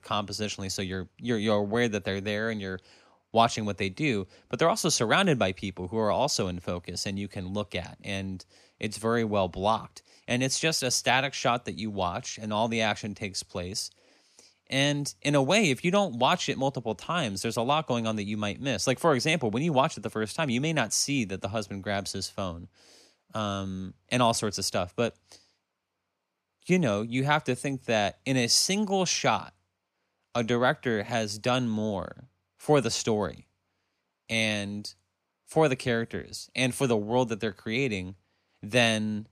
compositionally. So you're, you're, you're aware that they're there and you're watching what they do, but they're also surrounded by people who are also in focus and you can look at, and it's very well blocked and it's just a static shot that you watch and all the action takes place and in a way if you don't watch it multiple times there's a lot going on that you might miss like for example when you watch it the first time you may not see that the husband grabs his phone um, and all sorts of stuff but you know you have to think that in a single shot a director has done more for the story and for the characters and for the world that they're creating than